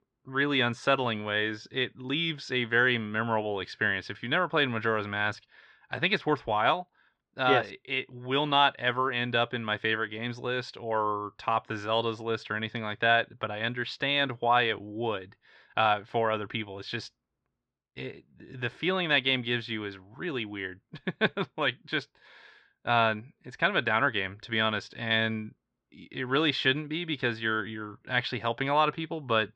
really unsettling ways. It leaves a very memorable experience. If you've never played Majora's Mask, I think it's worthwhile. Uh, yes. It will not ever end up in my favorite games list or top the Zelda's list or anything like that. But I understand why it would uh, for other people. It's just it, the feeling that game gives you is really weird. like, just uh, it's kind of a downer game to be honest. And it really shouldn't be because you're you're actually helping a lot of people. But